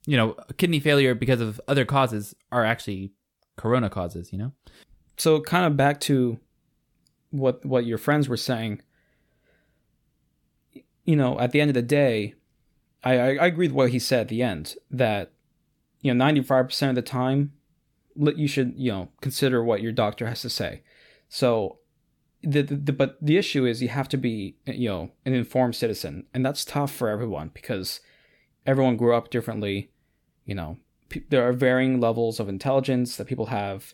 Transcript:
you know kidney failure because of other causes are actually corona causes you know so kind of back to what what your friends were saying you know at the end of the day I, I i agree with what he said at the end that you know 95% of the time you should you know consider what your doctor has to say so the, the, the but the issue is you have to be you know an informed citizen and that's tough for everyone because everyone grew up differently you know pe- there are varying levels of intelligence that people have